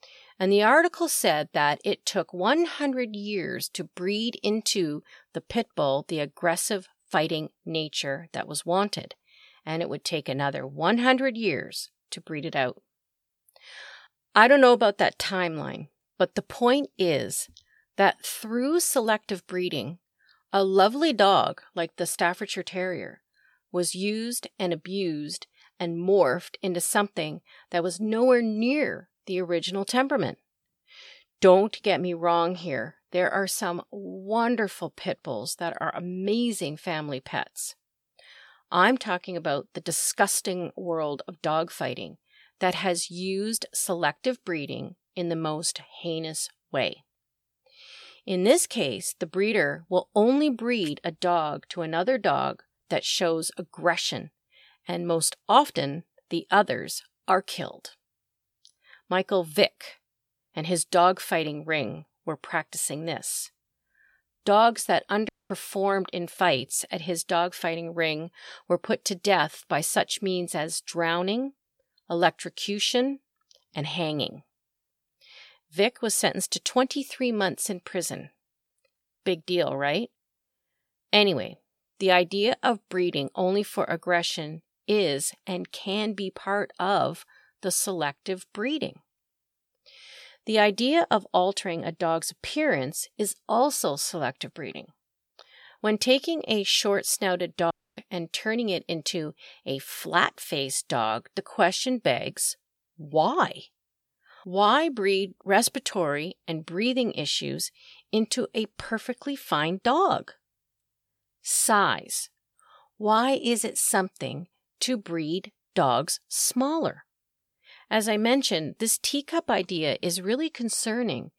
and the article said that it took 100 years to breed into the pit bull the aggressive. Fighting nature that was wanted, and it would take another 100 years to breed it out. I don't know about that timeline, but the point is that through selective breeding, a lovely dog like the Staffordshire Terrier was used and abused and morphed into something that was nowhere near the original temperament. Don't get me wrong here. There are some wonderful pit bulls that are amazing family pets. I'm talking about the disgusting world of dog fighting that has used selective breeding in the most heinous way. In this case, the breeder will only breed a dog to another dog that shows aggression, and most often the others are killed. Michael Vick and his dog fighting ring. Were practicing this. Dogs that underperformed in fights at his dogfighting ring were put to death by such means as drowning, electrocution, and hanging. Vic was sentenced to twenty-three months in prison. Big deal, right? Anyway, the idea of breeding only for aggression is and can be part of the selective breeding. The idea of altering a dog's appearance is also selective breeding. When taking a short snouted dog and turning it into a flat faced dog, the question begs why? Why breed respiratory and breathing issues into a perfectly fine dog? Size Why is it something to breed dogs smaller? As I mentioned, this teacup idea is really concerning